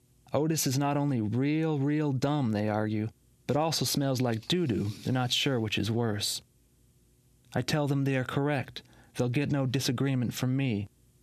Otis is not only real, real dumb, they argue, but also smells like doo doo. They're not sure which is worse. I tell them they are correct. They'll get no disagreement from me,